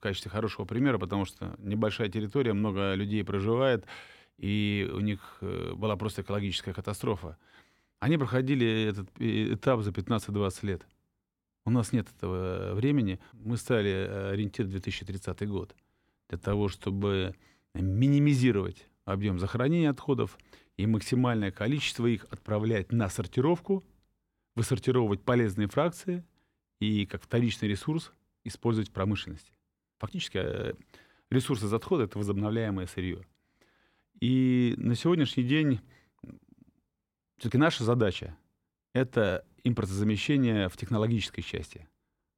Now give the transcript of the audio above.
качестве хорошего примера, потому что небольшая территория, много людей проживает, и у них была просто экологическая катастрофа. Они проходили этот этап за 15-20 лет. У нас нет этого времени. Мы стали ориентир 2030 год для того, чтобы минимизировать объем захоронения отходов и максимальное количество их отправлять на сортировку, высортировать полезные фракции и как вторичный ресурс использовать в промышленности. Фактически ресурсы из отхода – это возобновляемое сырье. И на сегодняшний день все-таки наша задача это импортозамещение в технологической части,